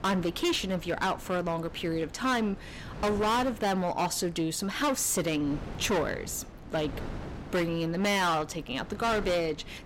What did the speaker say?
on vacation if you're out for a longer period of time a lot of them will also do some house sitting chores like bringing in the mail, taking out the garbage,